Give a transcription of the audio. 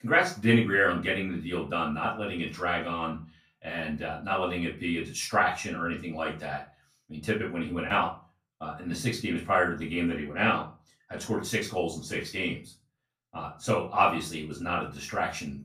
to Danny Briere on getting the deal done, not letting it drag on. And uh, not letting it be a distraction or anything like that. I mean, Tippett, when he went out uh, in the six games prior to the game that he went out, had scored six goals in six games. Uh, so obviously, it was not a distraction